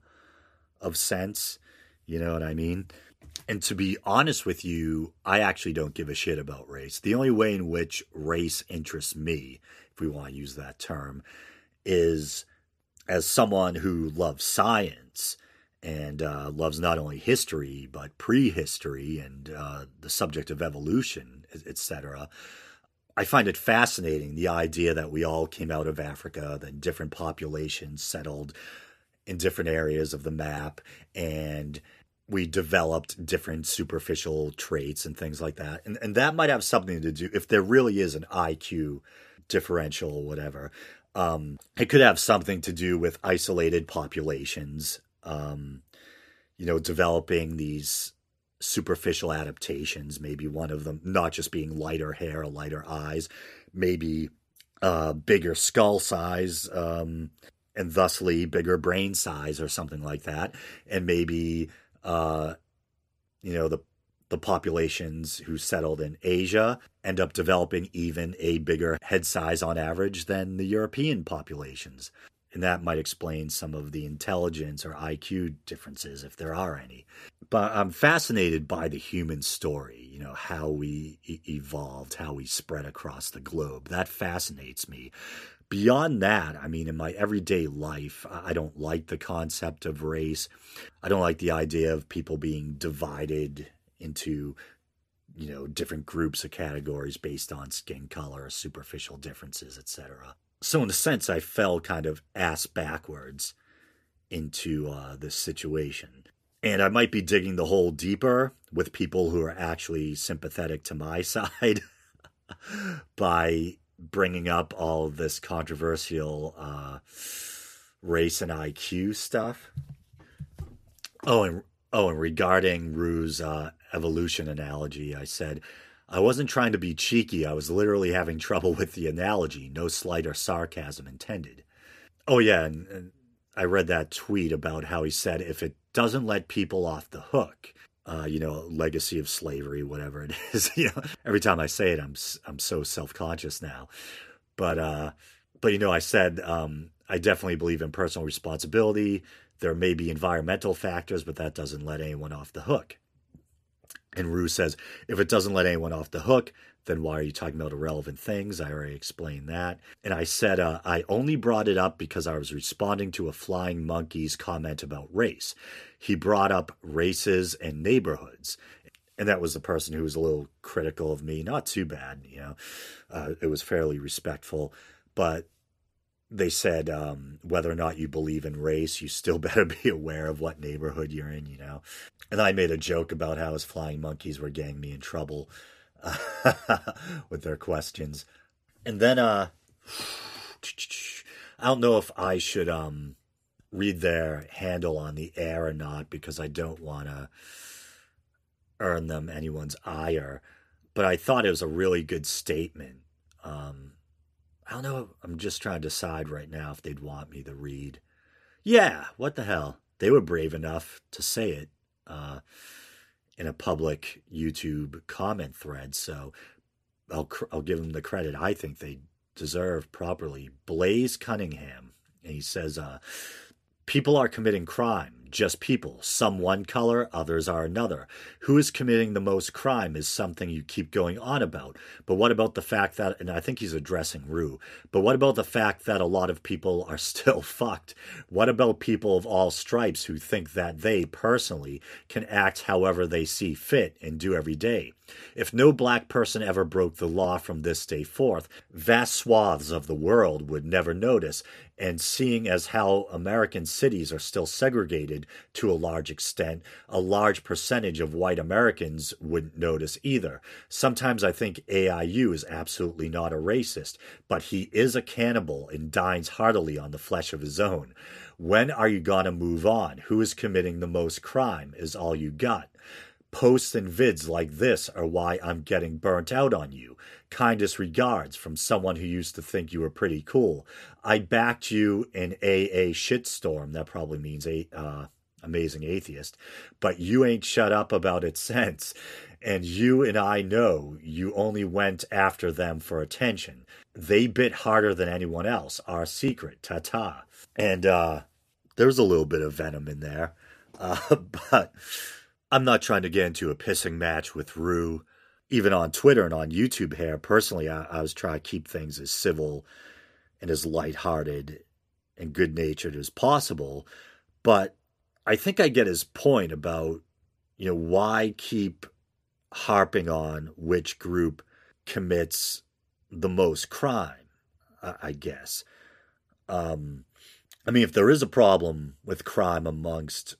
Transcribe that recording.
of sense. You know what I mean? And to be honest with you, I actually don't give a shit about race. The only way in which race interests me, if we want to use that term, is as someone who loves science and uh, loves not only history, but prehistory and uh, the subject of evolution, etc. I find it fascinating the idea that we all came out of Africa, that different populations settled in different areas of the map. And we developed different superficial traits and things like that and and that might have something to do if there really is an IQ differential or whatever um it could have something to do with isolated populations um you know developing these superficial adaptations maybe one of them not just being lighter hair or lighter eyes maybe a bigger skull size um and thusly bigger brain size or something like that and maybe uh you know the the populations who settled in asia end up developing even a bigger head size on average than the european populations and that might explain some of the intelligence or iq differences if there are any but i'm fascinated by the human story you know how we e- evolved how we spread across the globe that fascinates me beyond that i mean in my everyday life i don't like the concept of race i don't like the idea of people being divided into you know different groups of categories based on skin color superficial differences etc so in a sense i fell kind of ass backwards into uh, this situation and i might be digging the hole deeper with people who are actually sympathetic to my side by Bringing up all of this controversial uh, race and IQ stuff. Oh, and oh, and regarding Roo's, uh evolution analogy, I said I wasn't trying to be cheeky. I was literally having trouble with the analogy. No slight or sarcasm intended. Oh yeah, and, and I read that tweet about how he said if it doesn't let people off the hook. Uh, you know, legacy of slavery, whatever it is. you know, every time I say it, I'm I'm so self conscious now. But uh, but you know, I said um, I definitely believe in personal responsibility. There may be environmental factors, but that doesn't let anyone off the hook. And Rue says, if it doesn't let anyone off the hook then why are you talking about irrelevant things i already explained that and i said uh, i only brought it up because i was responding to a flying monkey's comment about race he brought up races and neighborhoods and that was the person who was a little critical of me not too bad you know uh, it was fairly respectful but they said um, whether or not you believe in race you still better be aware of what neighborhood you're in you know and i made a joke about how his flying monkeys were getting me in trouble with their questions and then uh i don't know if i should um read their handle on the air or not because i don't want to earn them anyone's ire but i thought it was a really good statement um i don't know if, i'm just trying to decide right now if they'd want me to read yeah what the hell they were brave enough to say it uh in a public YouTube comment thread. So I'll, cr- I'll give them the credit I think they deserve properly. Blaze Cunningham, and he says uh, people are committing crimes. Just people, some one color, others are another. Who is committing the most crime is something you keep going on about. But what about the fact that, and I think he's addressing Rue, but what about the fact that a lot of people are still fucked? What about people of all stripes who think that they personally can act however they see fit and do every day? If no black person ever broke the law from this day forth, vast swaths of the world would never notice. And seeing as how American cities are still segregated to a large extent, a large percentage of white Americans wouldn't notice either. Sometimes I think AIU is absolutely not a racist, but he is a cannibal and dines heartily on the flesh of his own. When are you gonna move on? Who is committing the most crime is all you got posts and vids like this are why i'm getting burnt out on you kindest regards from someone who used to think you were pretty cool i backed you in a a shitstorm that probably means a uh amazing atheist but you ain't shut up about it since and you and i know you only went after them for attention they bit harder than anyone else our secret ta ta and uh there's a little bit of venom in there uh but I'm not trying to get into a pissing match with Rue, even on Twitter and on YouTube here. Personally, I, I was trying to keep things as civil and as lighthearted and good-natured as possible. But I think I get his point about, you know, why keep harping on which group commits the most crime, I, I guess. Um, I mean, if there is a problem with crime amongst